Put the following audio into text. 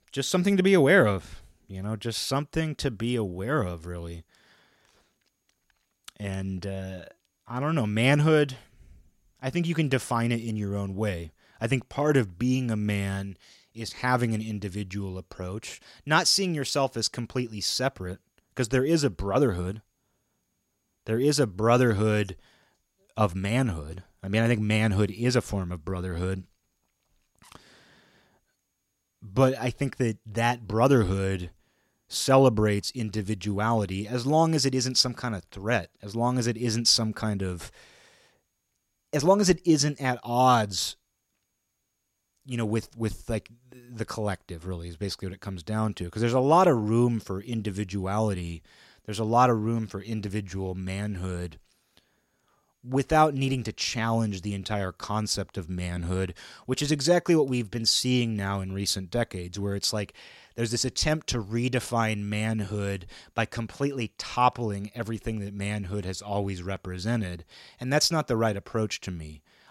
just something to be aware of you know just something to be aware of really and uh I don't know. Manhood, I think you can define it in your own way. I think part of being a man is having an individual approach, not seeing yourself as completely separate, because there is a brotherhood. There is a brotherhood of manhood. I mean, I think manhood is a form of brotherhood. But I think that that brotherhood celebrates individuality as long as it isn't some kind of threat as long as it isn't some kind of as long as it isn't at odds you know with with like the collective really is basically what it comes down to because there's a lot of room for individuality there's a lot of room for individual manhood Without needing to challenge the entire concept of manhood, which is exactly what we've been seeing now in recent decades, where it's like there's this attempt to redefine manhood by completely toppling everything that manhood has always represented. And that's not the right approach to me.